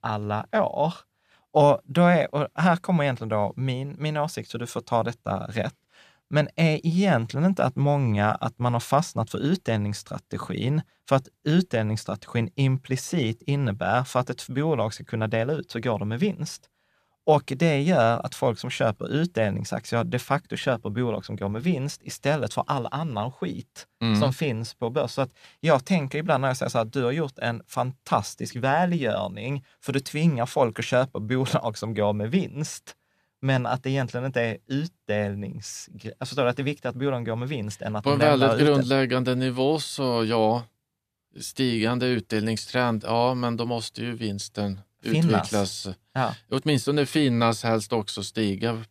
alla år. Och, då är, och här kommer egentligen då min, min åsikt, så du får ta detta rätt. Men är egentligen inte att många att man har fastnat för utdelningsstrategin för att utdelningsstrategin implicit innebär för att ett bolag ska kunna dela ut, så går de med vinst. Och det gör att folk som köper utdelningsaktier de facto köper bolag som går med vinst istället för all annan skit mm. som finns på börsen. Så att jag tänker ibland när jag säger så här, du har gjort en fantastisk välgörning för du tvingar folk att köpa bolag som går med vinst. Men att det egentligen inte är utdelnings... står det att det är viktigt att bolagen går med vinst? Än att På de en väldigt ut. grundläggande nivå, så ja. Stigande utdelningstrend, ja men då måste ju vinsten finnas. utvecklas. Åtminstone ja. finnas, helst också stiga